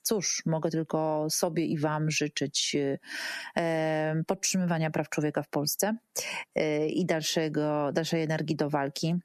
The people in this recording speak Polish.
cóż mogę tylko sobie i wam życzyć Podtrzymywania praw człowieka w Polsce i dalszego, dalszej energii do walki